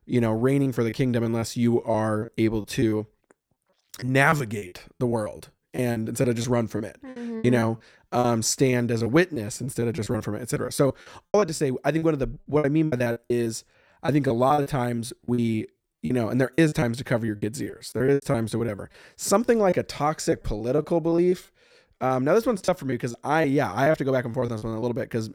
you know reigning for the kingdom unless you are able to navigate the world and instead of just run from it mm-hmm. you know um stand as a witness instead of just run from it etc so all i had to say i think one of the what i mean by that is i think a lot of times we you know and there is times to cover your kids ears there is times to whatever something like a toxic political belief um now this one's tough for me because i yeah i have to go back and forth on this one a little bit